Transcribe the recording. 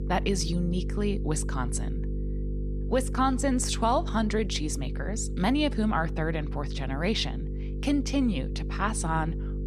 that is uniquely Wisconsin. Wisconsin's 1,200 cheesemakers, many of whom are third and fourth generation, continue to pass on